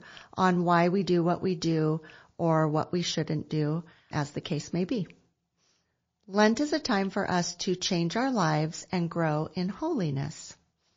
on why we do what we do, or what we shouldn't do, as the case may be. Lent is a time for us to change our lives and grow in holiness